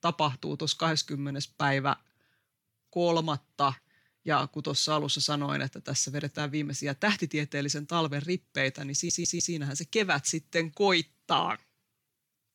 tapahtuu tuossa 20. päivä kolmatta. Ja kun tuossa alussa sanoin, että tässä vedetään viimeisiä tähtitieteellisen talven rippeitä, niin siinähän se kevät sitten koittaa